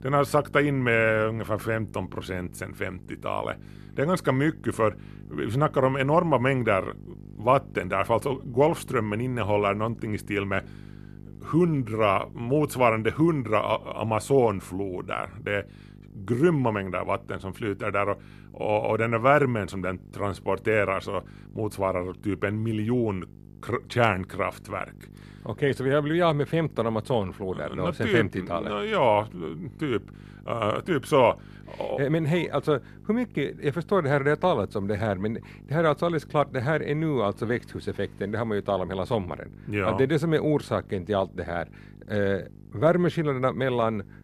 Den har saktat in med ungefär 15% procent sen 50-talet. Det är ganska mycket, för vi snackar om enorma mängder vatten där, alltså Golfströmmen innehåller nånting i stil med 100, motsvarande hundra Amazonfloder. Det är grymma mängder vatten som flyter där, och, och, och den här värmen som den transporterar så motsvarar typ en miljon kr- kärnkraftverk. Okej, okay, så vi har blivit av med femton Amazonfloder då, no, sen typ, 50-talet? No, ja, typ, uh, typ så. Men hej, alltså, hur mycket, jag förstår det här, det har talats om det här, men det här är alltså alldeles klart, det här är nu alltså växthuseffekten, det har man ju talat om hela sommaren. Ja. Alltså, det är det som är orsaken till allt det här. Eh, Värmeskillnaderna mellan